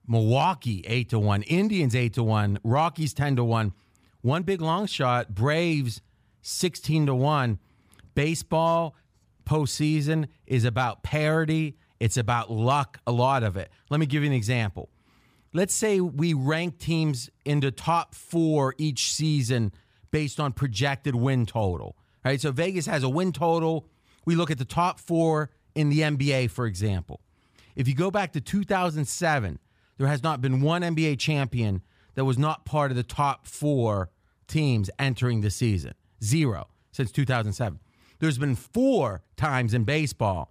milwaukee eight to one indians eight to one rockies ten to one one big long shot braves sixteen to one baseball postseason is about parity it's about luck a lot of it let me give you an example let's say we rank teams in the top four each season based on projected win total right so vegas has a win total we look at the top four in the nba for example if you go back to 2007 there has not been one nba champion that was not part of the top four teams entering the season zero since 2007 there's been four times in baseball